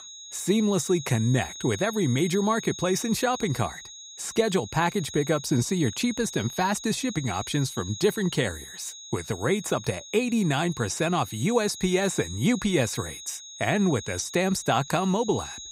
seamlessly connect with every major marketplace and shopping cart. Schedule package pickups and see your cheapest and fastest shipping options from different carriers with rates up to 89% off USPS and UPS rates. And with the stamps.com mobile app,